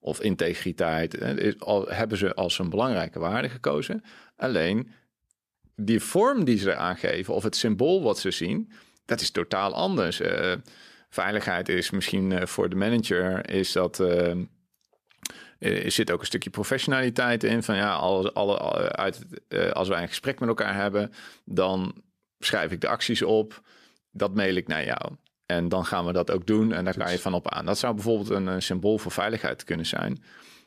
Of integriteit, hebben ze als een belangrijke waarde gekozen. Alleen die vorm die ze aangeven, of het symbool wat ze zien, dat is totaal anders. Uh, veiligheid is misschien voor uh, de manager, is dat. Uh, er zit ook een stukje professionaliteit in. Van ja, als, alle, uit, uh, als we een gesprek met elkaar hebben, dan schrijf ik de acties op, dat mail ik naar jou. En dan gaan we dat ook doen en daar ga je van op aan. Dat zou bijvoorbeeld een symbool voor veiligheid kunnen zijn.